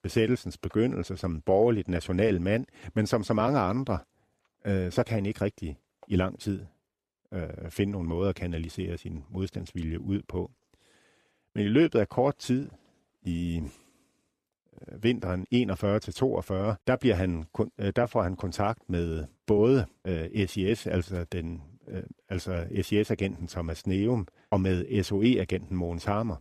besættelsens begyndelse som en borgerligt national mand, men som så mange andre, øh, så kan han ikke rigtig i lang tid øh, finde nogle måder at kanalisere sin modstandsvilje ud på. Men i løbet af kort tid i vinteren 41 til 42 der bliver han der får han kontakt med både SIS, altså den altså sis agenten Thomas Neum og med SOE agenten Måns Hammer